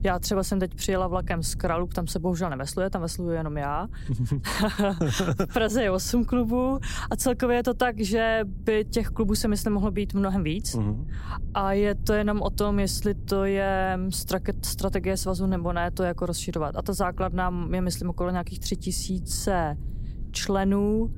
já třeba jsem teď přijela vlakem z Kralub, tam se bohužel nevesluje, tam vesluji jenom já. v Praze je 8 klubů a celkově je to tak, že by těch klubů se myslím mohlo být mnohem víc. Mm-hmm. A je to jenom o tom, jestli to je strategie svazu nebo ne, to je jako rozširovat. A ta základná je, myslím, okolo nějakých tři tisíce členů.